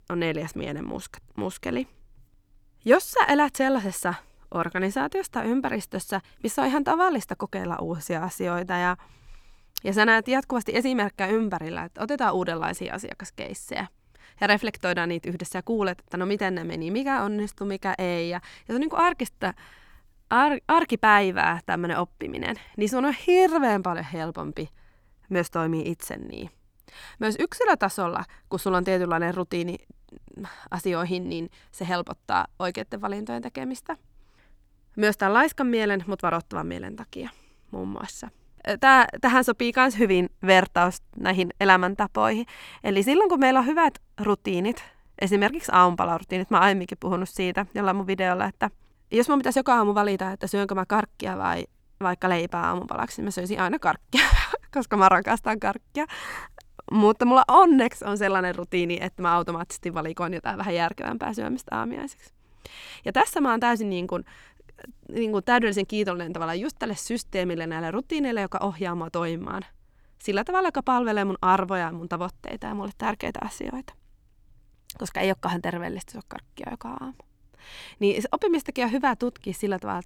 on neljäs mielen muske- muskeli. Jos sä elät sellaisessa organisaatiossa tai ympäristössä, missä on ihan tavallista kokeilla uusia asioita, ja, ja sä näet jatkuvasti esimerkkejä ympärillä, että otetaan uudenlaisia asiakaskeissejä, ja reflektoidaan niitä yhdessä ja kuulet, että no miten ne meni, mikä onnistui, mikä ei, ja se on niinku ar, arkipäivää tämmöinen oppiminen, niin se on hirveän paljon helpompi myös toimii itse niin. Myös yksilötasolla, kun sulla on tietynlainen rutiini, asioihin, niin se helpottaa oikeiden valintojen tekemistä. Myös tämän laiskan mielen, mutta varoittavan mielen takia muun muassa. Tämä, tähän sopii myös hyvin vertaus näihin elämäntapoihin. Eli silloin kun meillä on hyvät rutiinit, esimerkiksi aamupalarutiinit, mä oon aiemminkin puhunut siitä jollain mun videolla, että jos mun pitäisi joka aamu valita, että syönkö mä karkkia vai vaikka leipää aamupalaksi, niin mä söisin aina karkkia. Koska mä rakastan karkkia. Mutta mulla onneksi on sellainen rutiini, että mä automaattisesti valikoin jotain vähän järkevämpää syömistä aamiaiseksi. Ja tässä mä oon täysin niin kuin, niin täydellisen kiitollinen tavalla just tälle systeemille, näille rutiineille, joka ohjaa mua toimimaan. Sillä tavalla, joka palvelee mun arvoja, mun tavoitteita ja mulle tärkeitä asioita. Koska ei ole terveellistä se on karkkia joka aamu. Niin oppimistakin on hyvä tutkia sillä tavalla,